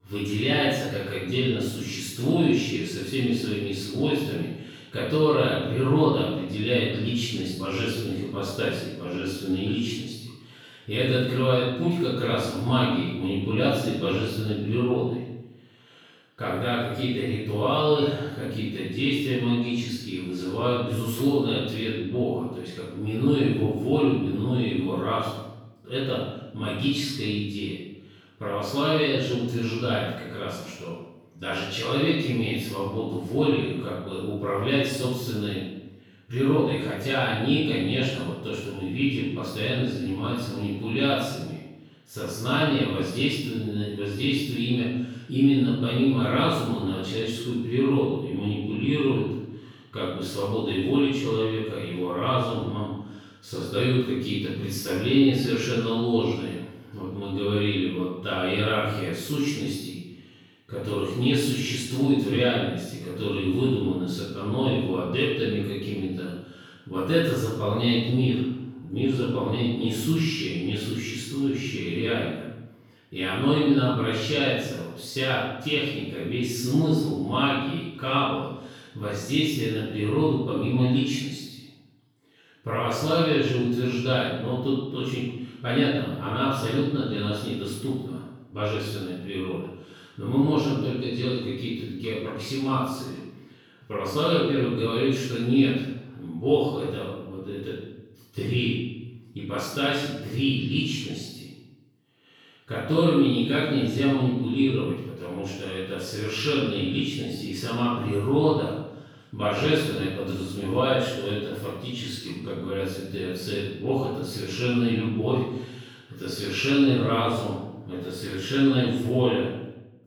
выделяется как отдельно существующее со всеми своими свойствами, которое природа определяет личность божественных ипостасей, божественной личности. И это открывает путь как раз в магии к манипуляции божественной природой. Когда какие-то ритуалы, какие-то действия магические вызывают безусловный ответ Бога, то есть как бы минуя его волю, минуя его разум. Это магическая идея. Православие же утверждает, как раз, что даже человек имеет свободу воли, как бы управлять собственной природой, хотя они, конечно, вот то, что мы видим, постоянно занимаются манипуляциями сознания, воздействуя, воздействуя именно помимо разума на человеческую природу и манипулируют, как бы свободой воли человека, его разумом, создают какие-то представления совершенно ложные вот мы говорили, вот та иерархия сущностей, которых не существует в реальности, которые выдуманы сатаной, его адептами какими-то, вот это заполняет мир. Мир заполняет несущее, несуществующее реально. И оно именно обращается, вот вся техника, весь смысл магии, каббалы, воздействие на природу помимо личности – Православие же утверждает, но ну, тут очень понятно, она абсолютно для нас недоступна, божественная природа. Но мы можем только делать какие-то такие аппроксимации. Православие, во-первых, говорит, что нет, Бог – это вот это три ипостаси, три личности – которыми никак нельзя манипулировать, потому что это совершенные личности, и сама природа Божественное подразумевает, что это фактически, как говорят святые отцы, это Бог – это совершенная любовь, это совершенный разум, это совершенная воля.